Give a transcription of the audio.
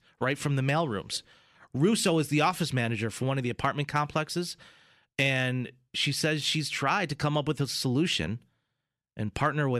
right from the mailrooms. Russo is the office manager for one of the apartment complexes. And she says she's tried to come up with a solution and partner